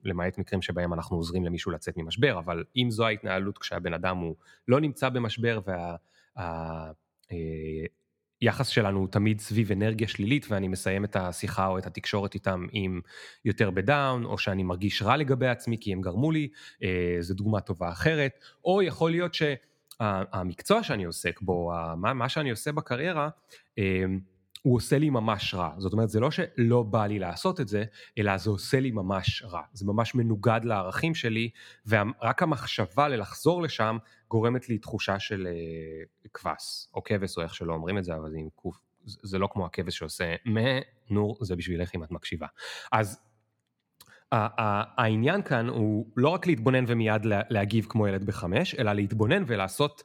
למעט מקרים שבהם אנחנו עוזרים למישהו לצאת ממשבר, אבל אם זו ההתנהלות כשהבן אדם הוא לא נמצא במשבר והיחס ה... ה... שלנו הוא תמיד סביב אנרגיה שלילית ואני מסיים את השיחה או את התקשורת איתם עם יותר בדאון, או שאני מרגיש רע לגבי עצמי כי הם גרמו לי, זו דוגמה טובה אחרת, או יכול להיות שהמקצוע שה... שאני עוסק בו, מה שאני עושה בקריירה, הוא עושה לי ממש רע, זאת אומרת זה לא שלא בא לי לעשות את זה, אלא זה עושה לי ממש רע, זה ממש מנוגד לערכים שלי, ורק המחשבה ללחזור לשם גורמת לי תחושה של כבש, או כבש, או איך שלא אומרים את זה, אבל זה, כוף... זה לא כמו הכבש שעושה מה, נור, זה בשבילך אם את מקשיבה. אז... העניין כאן הוא לא רק להתבונן ומיד להגיב כמו ילד בחמש, אלא להתבונן ולעשות